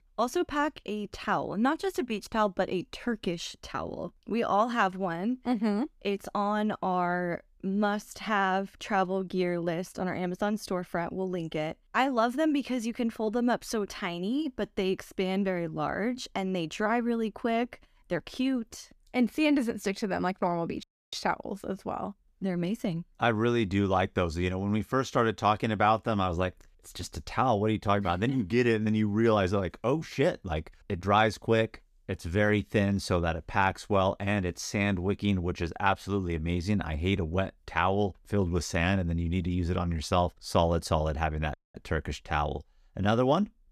also pack a towel not just a beach towel but a turkish towel we all have one mm-hmm. it's on our must have travel gear list on our amazon storefront we'll link it i love them because you can fold them up so tiny but they expand very large and they dry really quick they're cute and sand doesn't stick to them like normal beach towels as well they're amazing i really do like those you know when we first started talking about them i was like it's just a towel what are you talking about and then you get it and then you realize like oh shit like it dries quick it's very thin so that it packs well and it's sand wicking which is absolutely amazing i hate a wet towel filled with sand and then you need to use it on yourself solid solid having that turkish towel another one